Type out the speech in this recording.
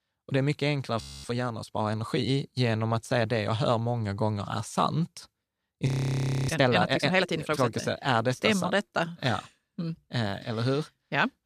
Och det är mycket enklare för hjärnan att spara energi genom att säga det jag hör många gånger är sant. Istället än, än att äh, liksom, äh, hela tiden ifrågasätta, är detta stämmer sant? Stämmer detta? Ja, mm. eller hur? Ja,